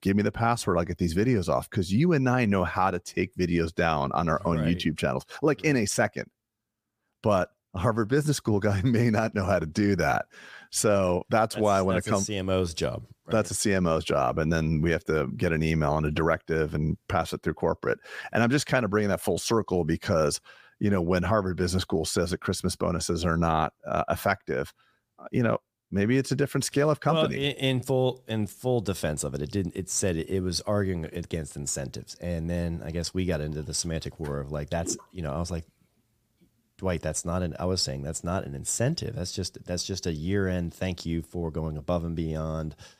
give me the password. I'll get these videos off because you and I know how to take videos down on our own right. YouTube channels, like in a second. But a Harvard Business School guy may not know how to do that. So that's, that's why that's when it comes to CMO's job, right? that's a CMO's job. And then we have to get an email and a directive and pass it through corporate. And I'm just kind of bringing that full circle because, you know, when Harvard Business School says that Christmas bonuses are not uh, effective, uh, you know, Maybe it's a different scale of company. Well, in, in full in full defense of it, it didn't. It said it, it was arguing against incentives, and then I guess we got into the semantic war of like that's you know I was like, Dwight, that's not an. I was saying that's not an incentive. That's just that's just a year end thank you for going above and beyond,